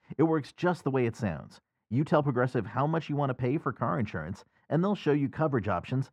It works just the way it sounds. You tell Progressive how much you want to pay for car insurance, and they'll show you coverage options